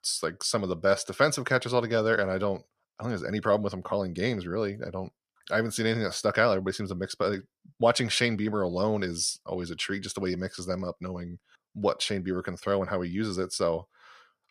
like some of the best defensive catchers altogether, and I don't. I don't think there's any problem with him calling games. Really, I don't. I haven't seen anything that stuck out. Everybody seems to mix, but like, watching Shane Beamer alone is always a treat. Just the way he mixes them up, knowing what Shane Beamer can throw and how he uses it. So,